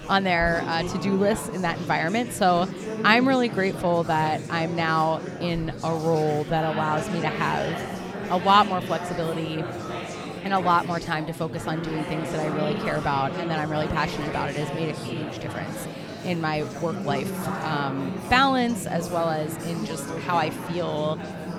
on their uh, to-do list in that environment so i'm really grateful that i'm now in a role that allows me to have a lot more flexibility and a lot more time to focus on doing things that I really care about and that I'm really passionate about. It has made a huge difference in my work life um, balance, as well as in just how I feel